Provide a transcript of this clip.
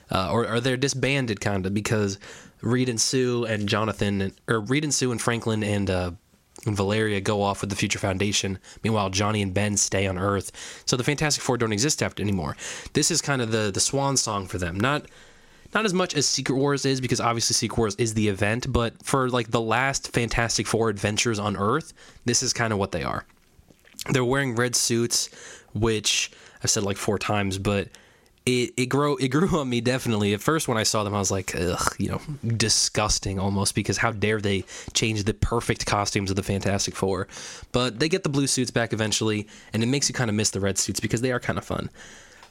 or, or they're disbanded, kind of, because Reed and Sue and Jonathan, or Reed and Sue and Franklin and, uh, and Valeria go off with the Future Foundation, meanwhile Johnny and Ben stay on Earth, so the Fantastic Four don't exist after anymore. This is kind of the, the swan song for them, not... Not as much as Secret Wars is, because obviously Secret Wars is the event, but for like the last Fantastic Four adventures on Earth, this is kinda what they are. They're wearing red suits, which I've said like four times, but it, it grow it grew on me definitely. At first when I saw them, I was like, ugh, you know, disgusting almost, because how dare they change the perfect costumes of the Fantastic Four. But they get the blue suits back eventually, and it makes you kinda miss the red suits because they are kind of fun.